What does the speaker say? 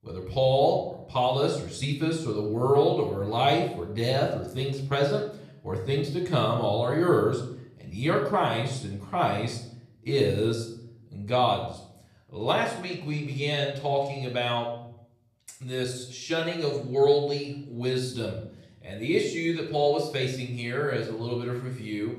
Whether Paul, or Apollos, or Cephas, or the world, or life, or death, or things present, or things to come, all are yours. And ye are Christ, and Christ is God's. Last week we began talking about this shunning of worldly wisdom and the issue that paul was facing here as a little bit of review